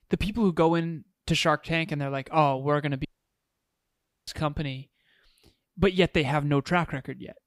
the people who go into shark tank and they're like oh we're going to be best company but yet they have no track record yet